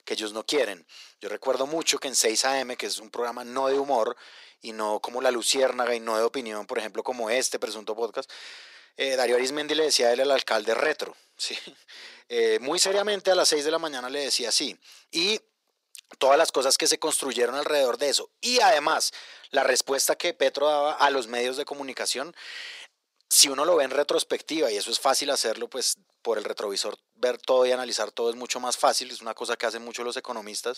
que ellos no quieren. Yo recuerdo mucho que en 6AM, que es un programa no de humor y no como la luciérnaga y no de opinión, por ejemplo, como este presunto podcast, eh, Darío Arismendi le decía a él al alcalde retro. Sí. Eh, muy seriamente a las 6 de la mañana le decía así, y todas las cosas que se construyeron alrededor de eso, y además la respuesta que Petro daba a los medios de comunicación. Si uno lo ve en retrospectiva, y eso es fácil hacerlo, pues por el retrovisor ver todo y analizar todo es mucho más fácil. Es una cosa que hacen mucho los